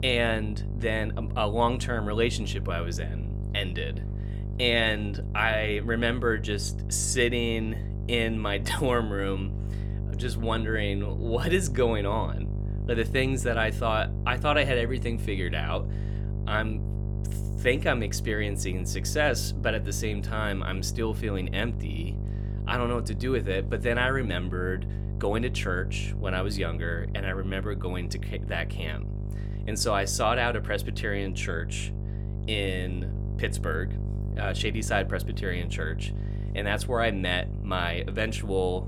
And then a, a long-term relationship I was in ended and i remember just sitting in my dorm room just wondering what is going on the things that i thought i thought i had everything figured out i'm think i'm experiencing success but at the same time i'm still feeling empty i don't know what to do with it but then i remembered going to church when i was younger and i remember going to that camp and so i sought out a presbyterian church in pittsburgh uh, shady side presbyterian church and that's where i met my eventual